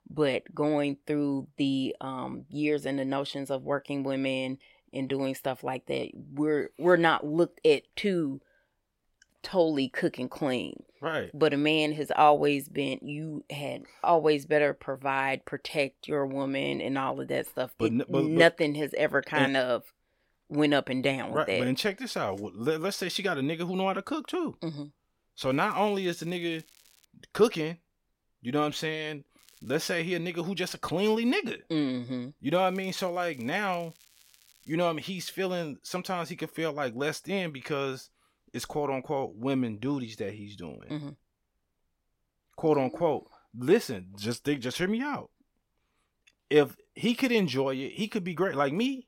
But going through the um years and the notions of working women and doing stuff like that, we're we're not looked at to totally cook and clean. Right. But a man has always been—you had always better provide, protect your woman, and all of that stuff. But, it, but, but nothing but, has ever kind of went up and down with right that. and check this out let's say she got a nigga who know how to cook too mm-hmm. so not only is the nigga cooking you know what i'm saying let's say he a nigga who just a cleanly nigga mm-hmm. you know what i mean so like now you know what i mean he's feeling sometimes he could feel like less than because it's quote unquote women duties that he's doing mm-hmm. quote unquote listen just think, just hear me out if he could enjoy it he could be great like me